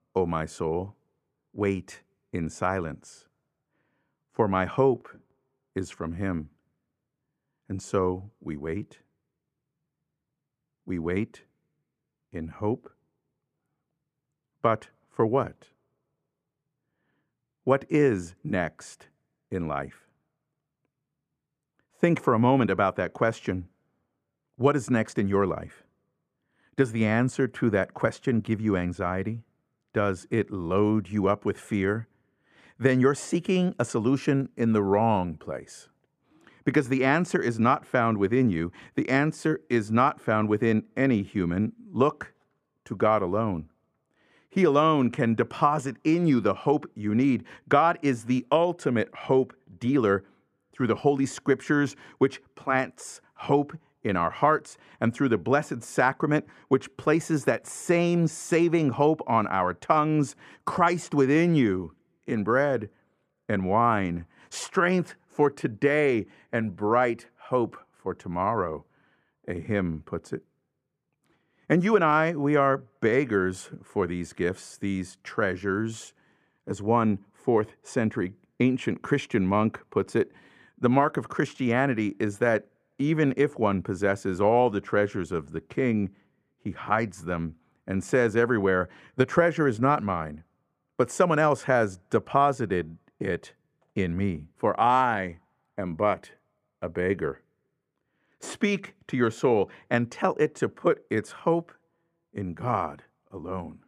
O my soul, wait in silence, for my hope is from Him. And so we wait. We wait. In hope. But for what? What is next in life? Think for a moment about that question. What is next in your life? Does the answer to that question give you anxiety? Does it load you up with fear? Then you're seeking a solution in the wrong place. Because the answer is not found within you, the answer is not found within any human. Look to God alone. He alone can deposit in you the hope you need. God is the ultimate hope dealer through the Holy Scriptures, which plants hope in our hearts, and through the Blessed Sacrament, which places that same saving hope on our tongues Christ within you in bread. And wine, strength for today and bright hope for tomorrow, a hymn puts it. And you and I, we are beggars for these gifts, these treasures. As one fourth century ancient Christian monk puts it, the mark of Christianity is that even if one possesses all the treasures of the king, he hides them and says everywhere, The treasure is not mine, but someone else has deposited it in me for i am but a beggar speak to your soul and tell it to put its hope in god alone